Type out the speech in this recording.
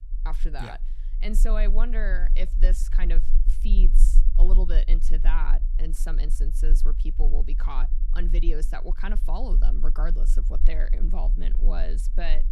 After that. Yeah. And so I wonder if this kind of feeds a little bit into that in some instances where people will be caught on videos that will kind of follow them, regardless of what their involvement was. But